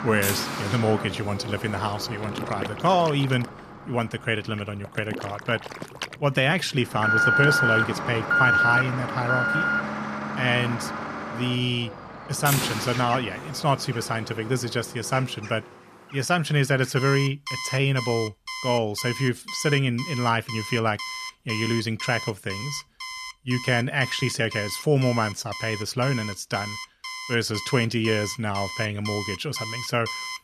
whereas you know the mortgage you want to live in the house or you want to drive the car or even you want the credit limit on your credit card but what they actually found was the personal loan gets paid quite high in that hierarchy and the assumption so now yeah it's not super scientific this is just the assumption but the assumption is that it's a very attainable goal so if you're sitting in in life and you feel like you know, you're losing track of things you can actually say okay it's four more months i pay this loan and it's done versus 20 years now of paying a mortgage or something so